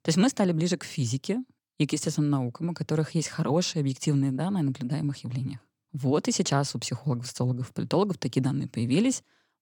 То есть мы стали ближе к физике и к естественным наукам, у которых есть хорошие объективные данные о наблюдаемых явлениях. Вот и сейчас у психологов, социологов, политологов такие данные появились.